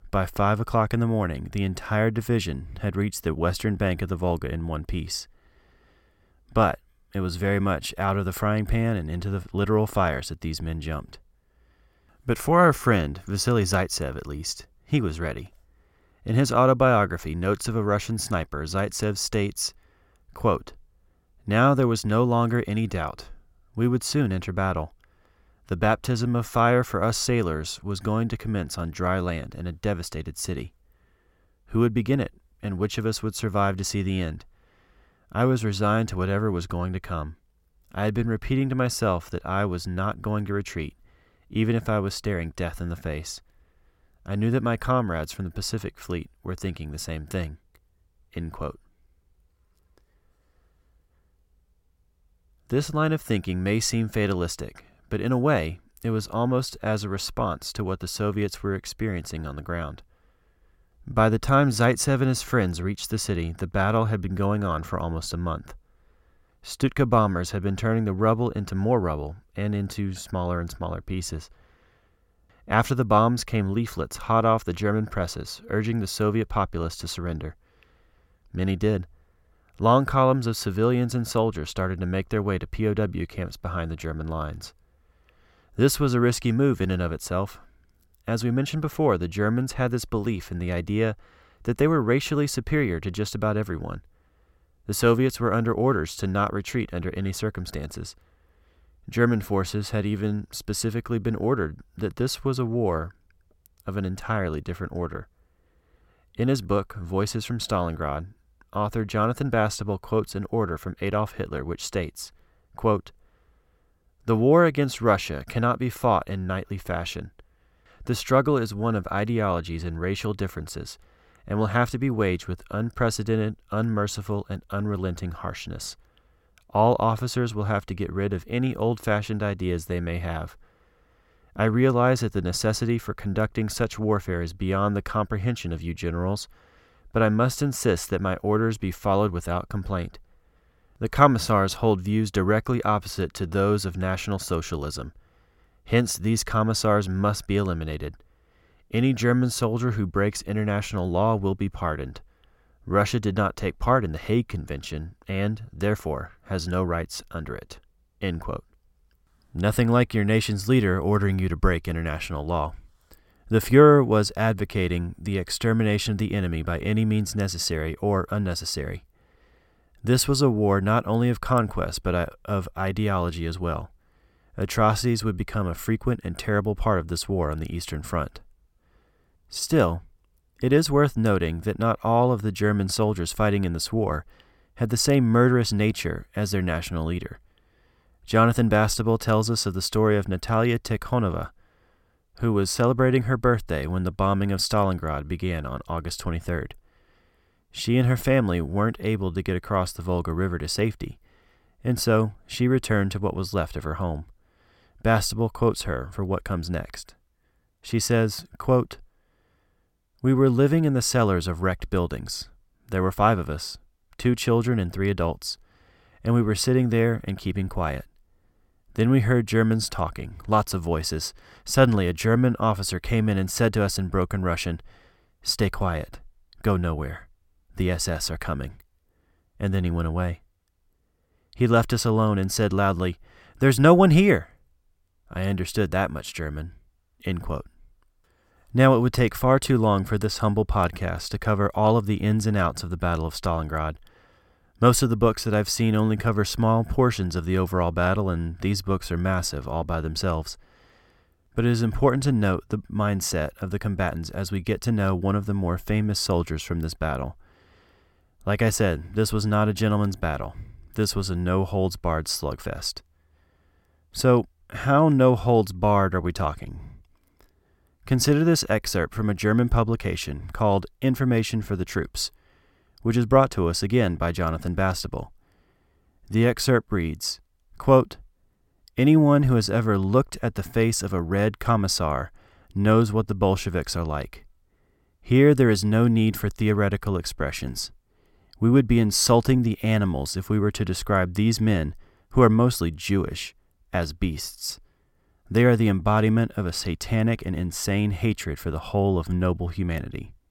by five o'clock in the morning the entire division had reached the western bank of the Volga in one piece. But it was very much out of the frying pan and into the literal fires that these men jumped. But for our friend, Vasily Zaitsev at least, he was ready. In his autobiography, Notes of a Russian Sniper, Zaitsev states, quote, "Now there was no longer any doubt; we would soon enter battle. The baptism of fire for us sailors was going to commence on dry land in a devastated city. Who would begin it, and which of us would survive to see the end?" I was resigned to whatever was going to come. I had been repeating to myself that I was not going to retreat, even if I was staring death in the face. I knew that my comrades from the Pacific Fleet were thinking the same thing." End quote. This line of thinking may seem fatalistic, but in a way, it was almost as a response to what the Soviets were experiencing on the ground. By the time Zaitsev and his friends reached the city, the battle had been going on for almost a month. Stutka bombers had been turning the rubble into more rubble, and into smaller and smaller pieces. After the bombs came leaflets hot off the German presses urging the Soviet populace to surrender. Many did. Long columns of civilians and soldiers started to make their way to p o w camps behind the German lines. This was a risky move in and of itself. As we mentioned before, the Germans had this belief in the idea that they were racially superior to just about everyone. The Soviets were under orders to not retreat under any circumstances. German forces had even specifically been ordered that this was a war of an entirely different order. In his book "Voices from Stalingrad," author Jonathan Bastable quotes an order from Adolf Hitler which states, quote, "The war against Russia cannot be fought in knightly fashion. The struggle is one of ideologies and racial differences, and will have to be waged with unprecedented, unmerciful, and unrelenting harshness. All officers will have to get rid of any old-fashioned ideas they may have. I realize that the necessity for conducting such warfare is beyond the comprehension of you generals, but I must insist that my orders be followed without complaint. The Commissars hold views directly opposite to those of National Socialism. Hence these Commissars must be eliminated. Any German soldier who breaks international law will be pardoned. Russia did not take part in the Hague Convention and, therefore, has no rights under it. End quote. Nothing like your nation's leader ordering you to break international law. The Fuhrer was advocating the extermination of the enemy by any means necessary or unnecessary. This was a war not only of conquest but of ideology as well. Atrocities would become a frequent and terrible part of this war on the Eastern Front. Still, it is worth noting that not all of the German soldiers fighting in this war had the same murderous nature as their national leader. Jonathan Bastable tells us of the story of Natalia Tikhonova, who was celebrating her birthday when the bombing of Stalingrad began on August 23rd. She and her family weren't able to get across the Volga River to safety, and so she returned to what was left of her home. Bastable quotes her for what comes next. She says, quote, we were living in the cellars of wrecked buildings. There were five of us, two children and three adults, and we were sitting there and keeping quiet. Then we heard Germans talking, lots of voices. Suddenly a German officer came in and said to us in broken Russian, Stay quiet, go nowhere, the SS are coming. And then he went away. He left us alone and said loudly, There's no one here. I understood that much German. End quote. Now it would take far too long for this humble podcast to cover all of the ins and outs of the Battle of Stalingrad. Most of the books that I've seen only cover small portions of the overall battle, and these books are massive all by themselves. But it is important to note the mindset of the combatants as we get to know one of the more famous soldiers from this battle. Like I said, this was not a gentleman's battle. This was a no holds barred slugfest. So how no holds barred are we talking? Consider this excerpt from a German publication called "Information for the Troops," which is brought to us again by Jonathan Bastable. The excerpt reads: quote, "Anyone who has ever looked at the face of a Red Commissar knows what the Bolsheviks are like." Here there is no need for theoretical expressions; we would be insulting the animals if we were to describe these men, who are mostly Jewish, as beasts. They are the embodiment of a satanic and insane hatred for the whole of noble humanity."